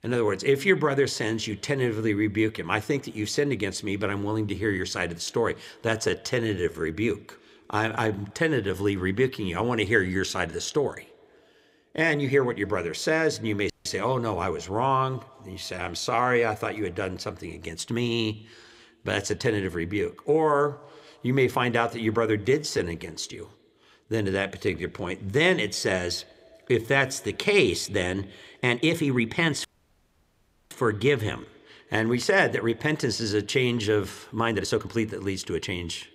In other words, if your brother sins, you tentatively rebuke him. I think that you sinned against me, but I'm willing to hear your side of the story. That's a tentative rebuke. I'm tentatively rebuking you. I want to hear your side of the story, and you hear what your brother says, and you may say, "Oh no, I was wrong." And you say, "I'm sorry. I thought you had done something against me," but that's a tentative rebuke, or you may find out that your brother did sin against you, then to that particular point. Then it says, if that's the case, then, and if he repents, forgive him. And we said that repentance is a change of mind that is so complete that leads to a change